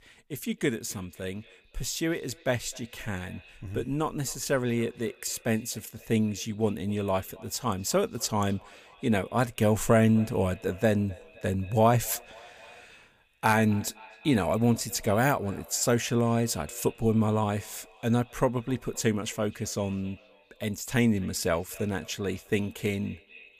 if you're good at something, pursue it as best you can, mm-hmm. but not necessarily at the expense of the things you want in your life at the time. So at the time, you know, I had a girlfriend or I a then, then wife, and you know, I wanted to go out, I wanted to socialise. I had football in my life, and I probably put too much focus on. Entertaining myself than actually thinking,